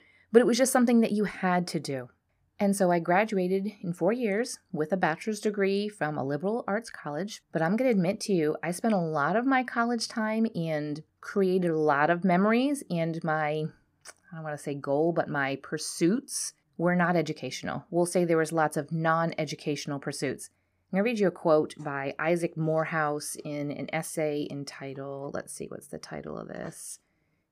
But it was just something that you had to do. And so I graduated in four years with a bachelor's degree from a liberal arts college. But I'm going to admit to you, I spent a lot of my college time and created a lot of memories and my i don't want to say goal but my pursuits were not educational we'll say there was lots of non-educational pursuits i'm going to read you a quote by isaac morehouse in an essay entitled let's see what's the title of this